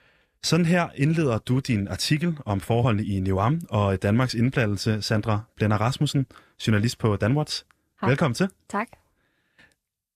Sådan her indleder du din artikel om forholdene i Niuam og Danmarks indpladelse, Sandra Blender Rasmussen, journalist på Danwatch. Velkommen til. Tak.